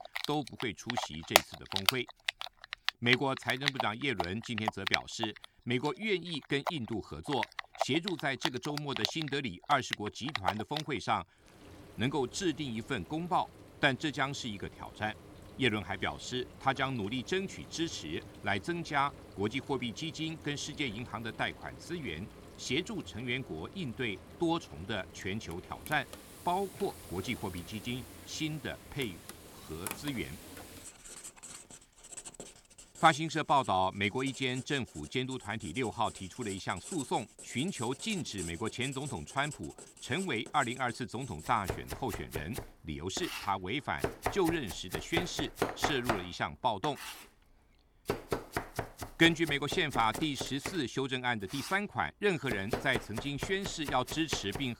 都不会出席这次的峰会。美国财政部长耶伦今天则表示，美国愿意跟印度合作，协助在这个周末的新德里二十国集团的峰会上，能够制定一份公报，但这将是一个挑战。耶伦还表示，他将努力争取支持，来增加国际货币基金跟世界银行的贷款资源，协助成员国应对多重的全球挑战，包括国际货币基金新的配合资源。发行社报道，美国一间政府监督团体六号提出了一项诉讼，寻求禁止美国前总统川普成为二零二四总统大选的候选人。理由是他违反就任时的宣誓，涉入了一项暴动。根据美国宪法第十四修正案的第三款，任何人在曾经宣誓要支持并